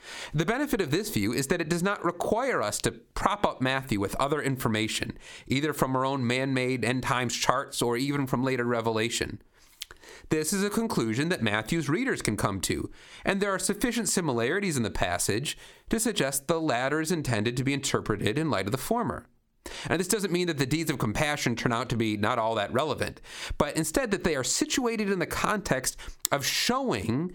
The benefit of this view is that it does not require us to prop up Matthew with other information, either from our own man made end times charts or even from later Revelation. This is a conclusion that Matthew's readers can come to, and there are sufficient similarities in the passage to suggest the latter is intended to be interpreted in light of the former. And this doesn't mean that the deeds of compassion turn out to be not all that relevant, but instead that they are situated in the context of showing,